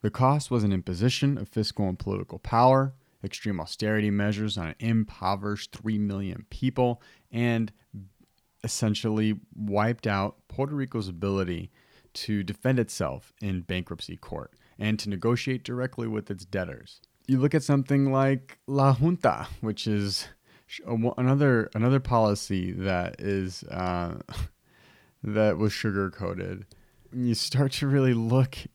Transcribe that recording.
The cost was an imposition of fiscal and political power, extreme austerity measures on an impoverished three million people, and essentially wiped out Puerto Rico's ability to defend itself in bankruptcy court and to negotiate directly with its debtors. You look at something like la junta, which is another another policy that is uh, that was sugar-coated. When you start to really look